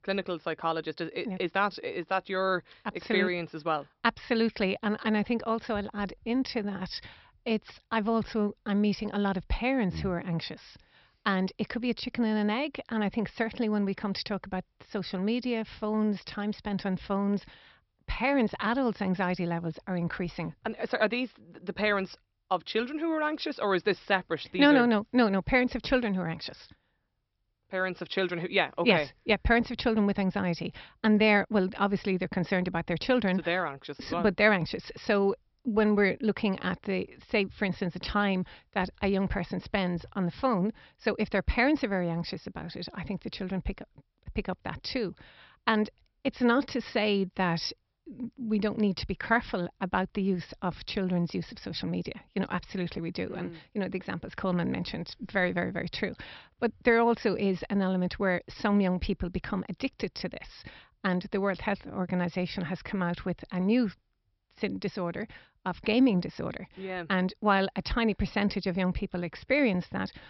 clinical psychologist is, yeah. is that is that your Absolute. experience as well absolutely and and i think also i'll add into that it's i've also i'm meeting a lot of parents mm. who are anxious and it could be a chicken and an egg and i think certainly when we come to talk about social media phones time spent on phones parents, adults anxiety levels are increasing. And so are these the parents of children who are anxious or is this separate? These no, no, are... no, no, no. Parents of children who are anxious. Parents of children who Yeah, okay. Yes. Yeah, parents of children with anxiety. And they're well, obviously they're concerned about their children. So they're anxious, so, but they're anxious. So when we're looking at the say for instance the time that a young person spends on the phone, so if their parents are very anxious about it, I think the children pick up pick up that too. And it's not to say that we don't need to be careful about the use of children's use of social media. You know, absolutely we do. Mm. And, you know, the examples Coleman mentioned, very, very, very true. But there also is an element where some young people become addicted to this. And the World Health Organization has come out with a new disorder of gaming disorder. Yeah. And while a tiny percentage of young people experience that,